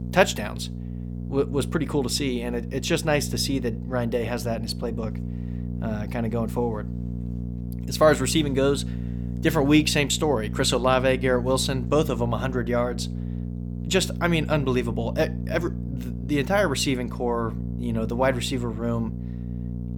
touchdowns was pretty cool to see. And it, it's just nice to see that Ryan Day has that in his playbook, uh, kind of going forward. As far as receiving goes different week same story chris olave garrett wilson both of them 100 yards just i mean unbelievable Every, the entire receiving core you know the wide receiver room